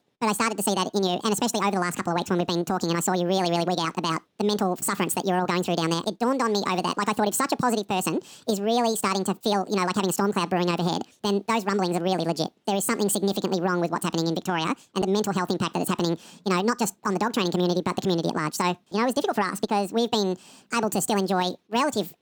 But I started to see that in you. And especially over the last couple of weeks when we've been talking, and I saw you really, really wig out about. The mental sufferance that you're all going through down there. It dawned on me over that. Like, I thought if such a positive person is really starting to feel, you know, like having a storm cloud brewing overhead, then those rumblings are really legit. There is something significantly wrong with what's happening in Victoria and the mental health impact that is happening, you know, not just on the dog training community, but the community at large. So, you know, it was difficult for us because we've been able to still enjoy. Relative